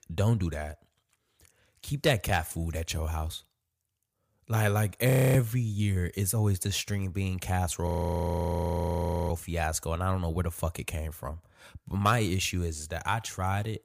don't do that. Keep that cat food at your house. Like like every year, it's always the stream bean casserole fiasco, and I don't know where the fuck it came from. But my issue is, is that I tried it